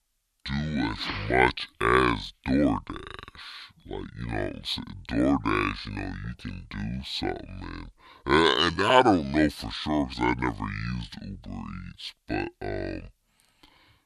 do as much as doordash like you know doordash you know you can do something man and, and i don't know for sure because i never used uber eats but um,